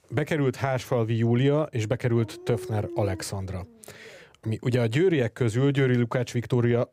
Bekerült Hásfalvi Júlia, és bekerült Töfner Alexandra mi ugye a győriek közül Győri Lukács Viktória